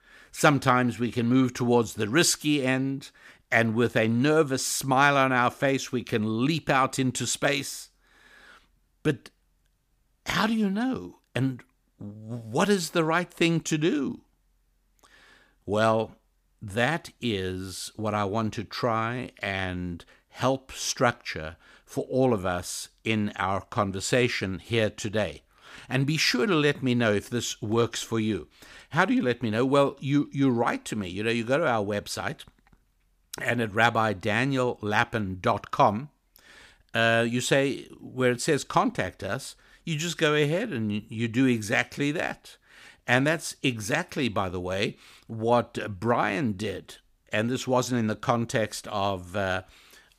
sometimes we can move towards the risky end and with a nervous smile on our face we can leap out into space but how do you know and what is the right thing to do? Well, that is what I want to try and help structure for all of us in our conversation here today. And be sure to let me know if this works for you. How do you let me know? Well, you, you write to me. You know, you go to our website and at rabbidaniellappin.com, uh, you say where it says contact us you just go ahead and you do exactly that and that's exactly by the way what brian did and this wasn't in the context of uh,